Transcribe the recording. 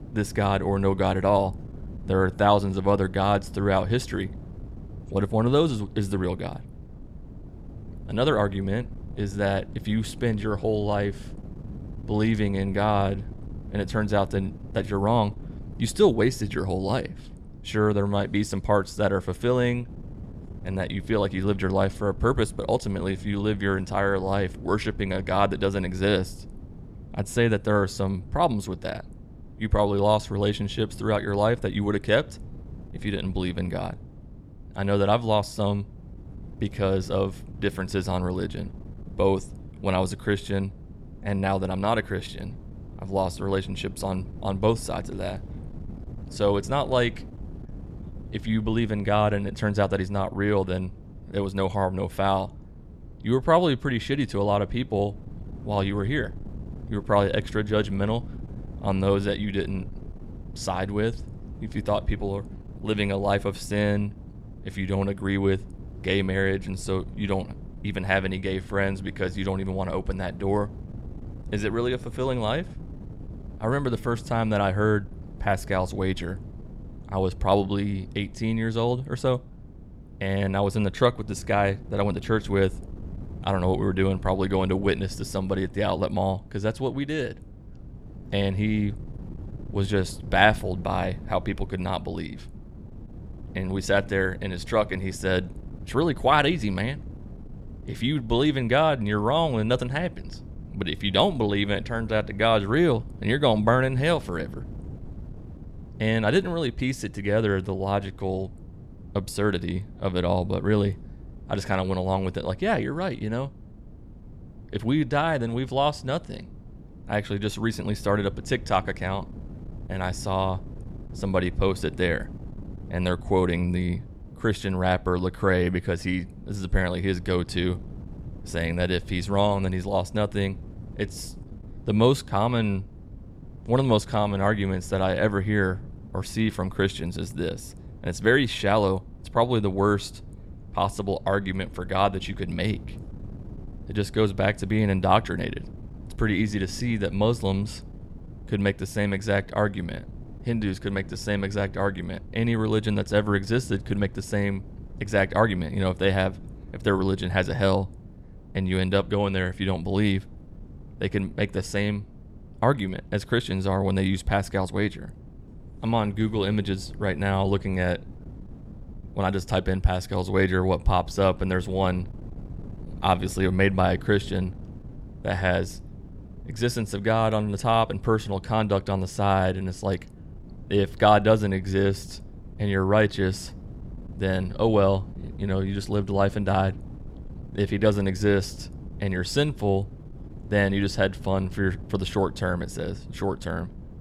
this God or no God at all. There are thousands of other gods throughout history. What if one of those is, is the real God? Another argument is that if you spend your whole life believing in God and it turns out then that you're wrong, you still wasted your whole life. Sure, there might be some parts that are fulfilling and that you feel like you lived your life for a purpose, but ultimately, if you live your entire life worshiping a God that doesn't exist, I'd say that there are some problems with that. You probably lost relationships throughout your life that you would have kept if you didn't believe in God. I know that I've lost some because of differences on religion, both when I was a Christian and now that I'm not a Christian. I've lost relationships on on both sides of that. So it's not like if you believe in God and it turns out that he's not real then it was no harm no foul. You were probably pretty shitty to a lot of people while you were here. You were probably extra judgmental on those that you didn't side with. If you thought people are living a life of sin, if you don't agree with gay marriage and so you don't even have any gay friends because you don't even want to open that door, is it really a fulfilling life? I remember the first time that I heard Pascal's Wager, I was probably 18 years old or so. And I was in the truck with this guy that I went to church with. I don't know what we were doing, probably going to witness to somebody at the outlet mall, because that's what we did. And he was just baffled by how people could not believe. And we sat there in his truck and he said, It's really quite easy, man. If you believe in God and you're wrong, then nothing happens. But if you don't believe in it, turns out that God's real and you're going to burn in hell forever. And I didn't really piece it together, the logical absurdity of it all, but really. I just kinda of went along with it, like, yeah, you're right, you know. If we die, then we've lost nothing. I actually just recently started up a TikTok account and I saw somebody post it there, and they're quoting the Christian rapper Lecrae because he this is apparently his go-to, saying that if he's wrong, then he's lost nothing. It's the most common one of the most common arguments that I ever hear or see from Christians is this. And it's very shallow. It's probably the worst possible argument for god that you could make it just goes back to being indoctrinated it's pretty easy to see that muslims could make the same exact argument hindus could make the same exact argument any religion that's ever existed could make the same exact argument you know if they have if their religion has a hell and you end up going there if you don't believe they can make the same argument as christians are when they use pascal's wager i'm on google images right now looking at when I just type in Pascal's Wager, what pops up? And there's one, obviously made by a Christian, that has existence of God on the top and personal conduct on the side. And it's like, if God doesn't exist and you're righteous, then oh well, you, you know, you just lived life and died. If He doesn't exist and you're sinful, then you just had fun for your, for the short term. It says short term,